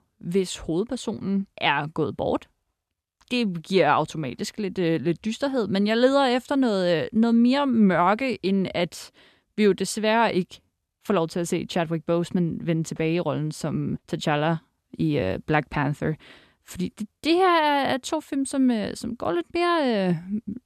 Hvis hovedpersonen er gået bort. det giver automatisk lidt uh, lidt dysterhed. Men jeg leder efter noget noget mere mørke end at vi jo desværre ikke får lov til at se Chadwick Boseman vende tilbage i rollen som T'Challa i uh, Black Panther, fordi det, det her er to film som, uh, som går lidt mere uh,